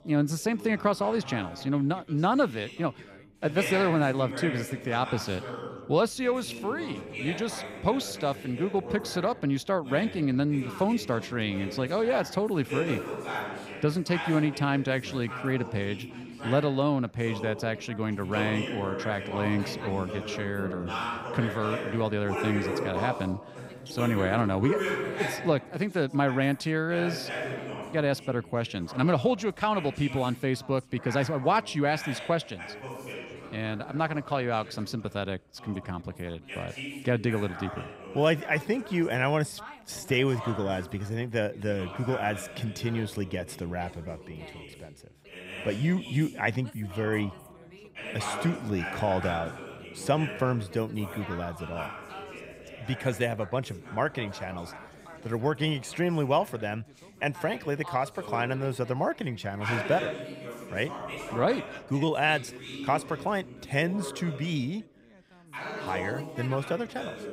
You know, it's the same thing across all these channels. You know, no, none of it, you know, that's the other one I love too, because it's like the opposite. Well, SEO is free. You just post stuff, and Google picks it up, and you start ranking, and then the phone starts ringing. It's like, oh yeah, it's totally free. It doesn't take you any time to actually right. create a page, let alone a page that's actually going to rank or attract links or get shared or convert or do all the other things that's got to happen. So anyway, I don't know. We get it's look. I think that my rant here is you got to ask better questions, and I'm going to hold you accountable, people on Facebook, because I watch you ask these questions and i'm not going to call you out because i'm sympathetic it's going to be complicated but gotta dig a little deeper well i, th- I think you and i want to s- stay with google ads because i think the, the google ads continuously gets the rap about being too expensive but you, you i think you very astutely called out some firms don't need google ads at all because they have a bunch of marketing channels that are working extremely well for them and frankly the cost per client on those other marketing channels is better right Right. Google Ads cost per client tends to be higher than most other channels.